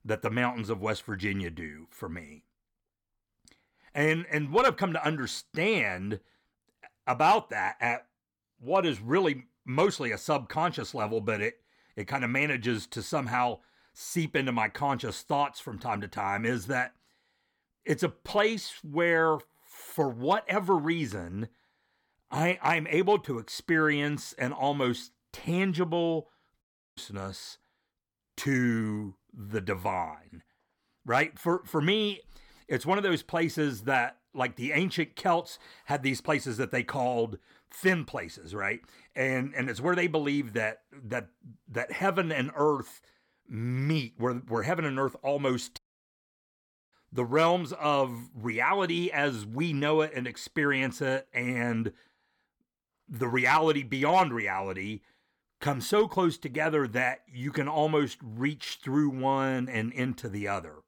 that the mountains of West Virginia do for me. And and what I've come to understand about that, at what is really mostly a subconscious level, but it, it kind of manages to somehow seep into my conscious thoughts from time to time, is that it's a place where, for whatever reason, I I'm able to experience an almost tangible closeness to the divine. Right? For for me, it's one of those places that like the ancient celts had these places that they called thin places right and and it's where they believe that that that heaven and earth meet where where heaven and earth almost touch the realms of reality as we know it and experience it and the reality beyond reality come so close together that you can almost reach through one and into the other